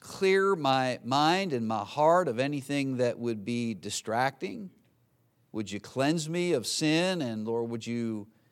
clear my mind and my heart of anything that would be distracting? Would you cleanse me of sin? And, Lord, would you